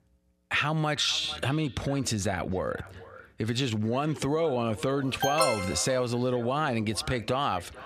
How much, how many points is that worth? If it's just one throw on a third and 12 that sails a little wide and gets picked off,